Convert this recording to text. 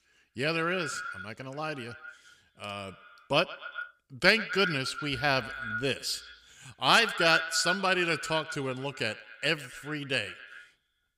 Yeah, there is. I'm not going to lie to you. Uh, But thank goodness we have this. I've got somebody to talk to and look at every day